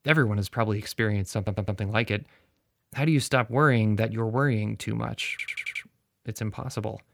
Everyone has probably experienced something like it. How do you stop worrying that you're worrying too much? It's impossible.